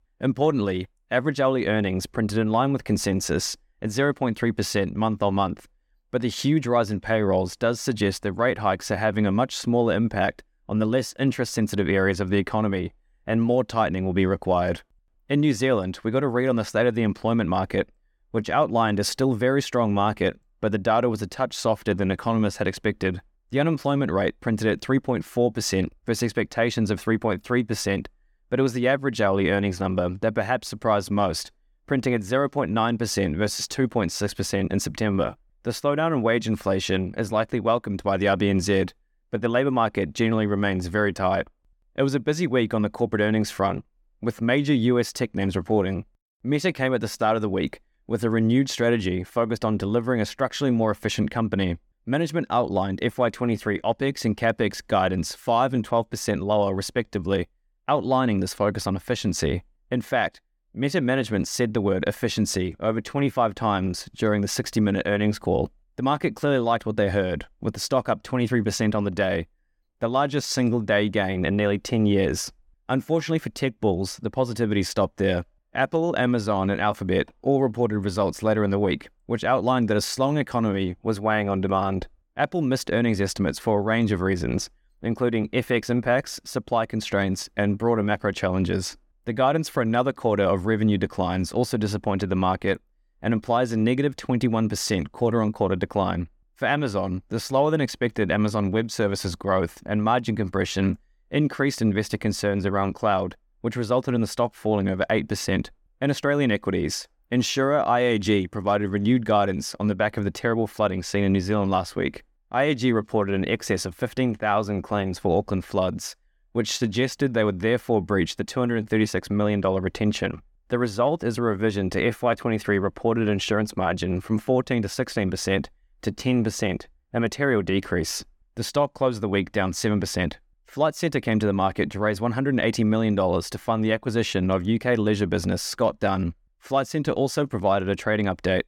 Importantly, Average hourly earnings printed in line with consensus at 0.3% month on month, but the huge rise in payrolls does suggest that rate hikes are having a much smaller impact on the less interest sensitive areas of the economy, and more tightening will be required. In New Zealand, we got a read on the state of the employment market, which outlined a still very strong market, but the data was a touch softer than economists had expected. The unemployment rate printed at 3.4% versus expectations of 3.3%. But it was the average hourly earnings number that perhaps surprised most, printing at 0.9% versus 2.6% in September. The slowdown in wage inflation is likely welcomed by the RBNZ, but the labor market generally remains very tight. It was a busy week on the corporate earnings front, with major US tech names reporting. Meta came at the start of the week with a renewed strategy focused on delivering a structurally more efficient company. Management outlined FY23 OPEX and CAPEX guidance 5 and 12% lower, respectively. Outlining this focus on efficiency, in fact, Meta management said the word efficiency over 25 times during the 60-minute earnings call. The market clearly liked what they heard, with the stock up 23% on the day, the largest single-day gain in nearly 10 years. Unfortunately for tech bulls, the positivity stopped there. Apple, Amazon, and Alphabet all reported results later in the week, which outlined that a slowing economy was weighing on demand. Apple missed earnings estimates for a range of reasons, Including FX impacts, supply constraints, and broader macro challenges. The guidance for another quarter of revenue declines also disappointed the market and implies a negative 21% quarter on quarter decline. For Amazon, the slower than expected Amazon Web Services growth and margin compression increased investor concerns around cloud, which resulted in the stock falling over 8%. And Australian equities, insurer IAG provided renewed guidance on the back of the terrible flooding seen in New Zealand last week. IAG reported an excess of 15,000 claims for Auckland floods, which suggested they would therefore breach the $236 million retention. The result is a revision to FY23 reported insurance margin from 14 to 16 percent to 10 percent, a material decrease. The stock closed the week down 7 percent. Flight Centre came to the market to raise $180 million to fund the acquisition of UK leisure business Scott Dunn. Flight Centre also provided a trading update,